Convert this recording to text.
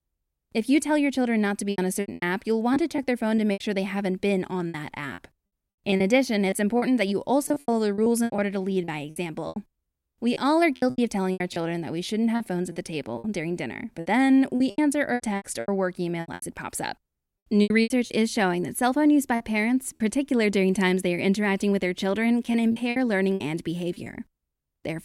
If you tell your children not to be on a certain app, you'll want to check their phone to make sure they haven't been on that app. In addition, it's important that you also follow the rules in order to lead by example. We all are guilty of telling our children that we shouldn't have phones at the table during dinner, but then we answer or text or work email as it pops up. New research is showing that cell phone use by parents, particularly during times they are interacting with their children, can impair learning and behavior.